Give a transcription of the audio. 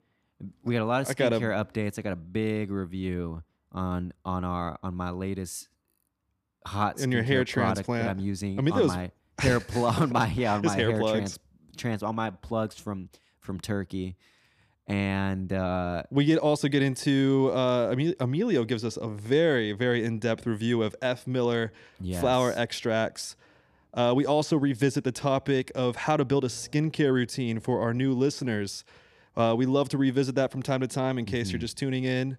we got a lot of skincare I a, updates i got a big review on on our on my latest hot on hair product transplant. that i'm using I mean, on, those, my pl- on my hair yeah, on his my hair on my hair trans-, trans on my plugs from from turkey and uh, we get also get into uh, Emilio gives us a very, very in-depth review of F. Miller yes. flower extracts. Uh, we also revisit the topic of how to build a skincare routine for our new listeners. Uh, we love to revisit that from time to time in case mm-hmm. you're just tuning in